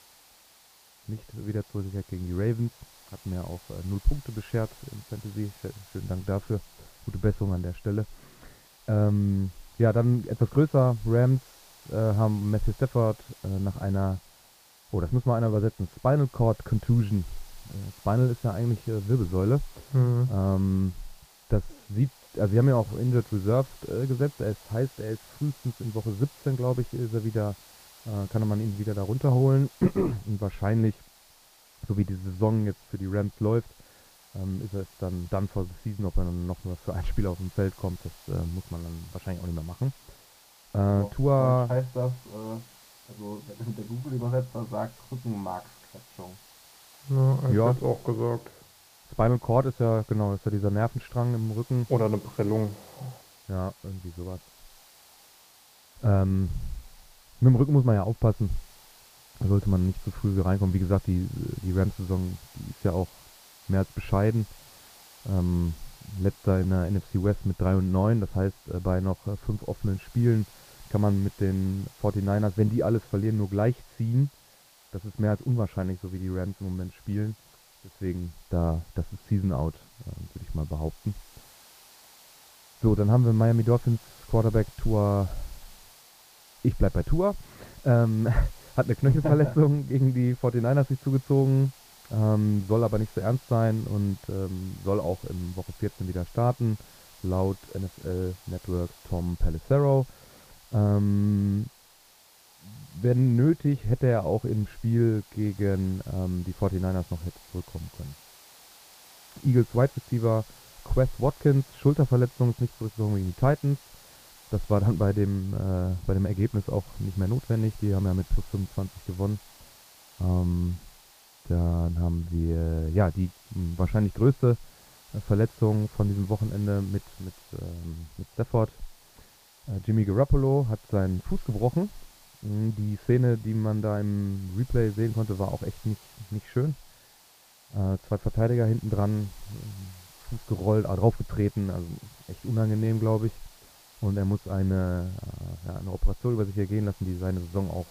Nicht wieder zurückgekehrt gegen die Ravens. Hat mir auch 0 äh, Punkte beschert im Fantasy. Sch- schönen Dank dafür. Gute Besserung an der Stelle. Ähm, ja, dann etwas größer Rams äh, haben Matthew Stafford äh, nach einer, oh, das muss mal einer übersetzen, Spinal Cord Contusion. Äh, Spinal ist ja eigentlich äh, Wirbelsäule. Mhm. Ähm, das sieht, also sie haben ja auch Injured Reserved äh, gesetzt. Es heißt, er ist frühestens in Woche 17, glaube ich, ist er wieder, äh, kann man ihn wieder da runterholen. Und wahrscheinlich, so wie die Saison jetzt für die Rams läuft, ähm, ist es dann done for the season, ob er dann nochmal für ein Spieler auf dem Feld kommt. Das äh, muss man dann wahrscheinlich auch nicht mehr machen. Was äh, so, heißt das, äh, also wenn das der Google-Übersetzer sagt Rückenmarksquetschung. Ja, hat ja. es auch gesagt. Spinal Cord ist ja, genau, ist ja dieser Nervenstrang im Rücken. Oder eine Prellung. Ja, irgendwie sowas. Ähm, mit dem Rücken muss man ja aufpassen. Sollte man nicht zu so früh wie reinkommen. Wie gesagt, die, die Ram-Saison, die ist ja auch. Mehr als bescheiden. Ähm, letzter in der NFC West mit 3 und 9. Das heißt, äh, bei noch äh, fünf offenen Spielen kann man mit den 49ers, wenn die alles verlieren, nur gleich ziehen. Das ist mehr als unwahrscheinlich, so wie die Rams im Moment spielen. Deswegen, da das ist Season Out, äh, würde ich mal behaupten. So, dann haben wir Miami Dolphins Quarterback Tour Ich bleib bei Tua. Ähm, hat eine Knöchelverletzung gegen die 49ers sich zugezogen. Ähm, soll aber nicht so ernst sein und ähm, soll auch im Woche 14 wieder starten, laut NFL Networks Tom Palicero. ähm Wenn nötig, hätte er auch im Spiel gegen ähm, die 49ers noch hätte zurückkommen können. Eagles Wide Receiver Quest Watkins, Schulterverletzung ist nicht zurückgekommen gegen die Titans. Das war dann bei dem, äh, bei dem Ergebnis auch nicht mehr notwendig. Die haben ja mit plus 25 gewonnen. Ähm, dann haben wir ja die wahrscheinlich größte Verletzung von diesem Wochenende mit, mit, ähm, mit Stafford. Äh, Jimmy Garoppolo hat seinen Fuß gebrochen. Die Szene, die man da im Replay sehen konnte, war auch echt nicht, nicht schön. Äh, zwei Verteidiger hinten dran, Fuß gerollt, äh, draufgetreten, also echt unangenehm, glaube ich. Und er muss eine, äh, ja, eine Operation über sich ergehen lassen, die seine Saison